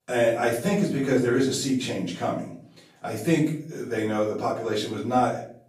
and I think it's because there is a sea change coming. I think they know the population was not